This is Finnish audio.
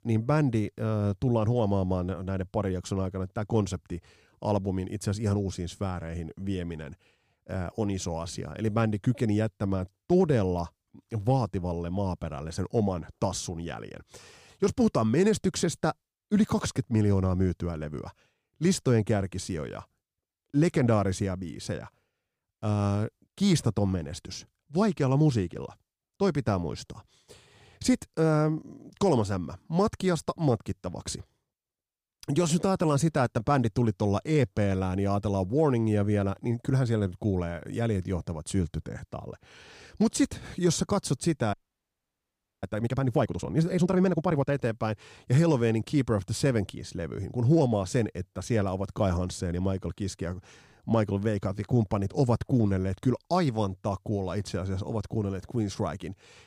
niin bändi tullaan huomaamaan näiden parin jakson aikana, että tämä konseptialbumin itse asiassa ihan uusiin sfääreihin vieminen on iso asia. Eli bändi kykeni jättämään todella vaativalle maaperälle sen oman tassun jäljen. Jos puhutaan menestyksestä, yli 20 miljoonaa myytyä levyä. Listojen kärkisijoja, legendaarisia biisejä, ää, kiistaton menestys, vaikealla musiikilla. Toi pitää muistaa. Sitten kolmas M. Matkiasta matkittavaksi. Jos nyt ajatellaan sitä, että bändit tuli tuolla EP-lään ja ajatellaan Warningia vielä, niin kyllähän siellä nyt kuulee jäljet johtavat syltytehtaalle. Mutta sitten, jos sä katsot sitä, että mikä bändin vaikutus on, niin ei sun tarvi mennä kuin pari vuotta eteenpäin ja Halloweenin Keeper of the Seven Keys-levyihin, kun huomaa sen, että siellä ovat Kai Hansen ja Michael Kiske ja... Michael Veikat ja kumppanit ovat kuunnelleet, kyllä aivan takuulla itse asiassa ovat kuunnelleet Queen's Rikin